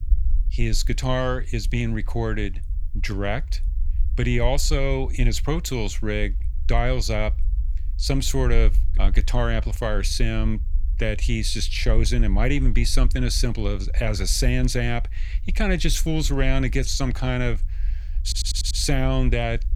His guitar is being recorded direct, but he also, in his Pro Tools rig, dials up some sort of uh, guitar amplifier sim that he's just chosen. It might even be something as simple as, as a Sans app. He kind of just fools around and gets some kind of sound that